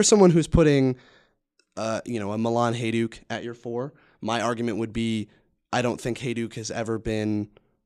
someone who's putting uh, you know, a Milan Haduk hey at your four. My argument would be, I don't think Hayduk has ever been